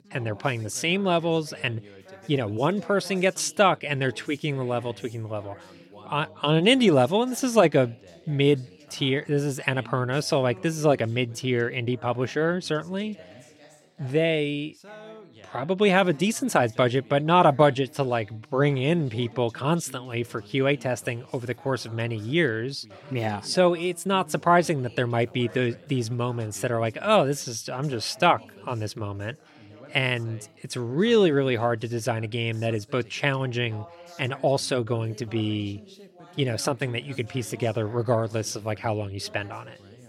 and they're playing the same levels and you know, one person gets stuck and they're tweaking the level, tweaking the level. Uh, on an indie level, and this is like a mid tier, this is Annapurna. So, like, this is like a mid tier indie publisher, certainly. They probably have a decent sized budget, but not a budget to like bring in people constantly for QA testing over the course of many years. Yeah. So, it's not surprising that there might be th- these moments that are like, oh, this is, I'm just stuck on this moment and it's really really hard to design a game that is both challenging and also going to be you know something that you could piece together regardless of like how long you spend on it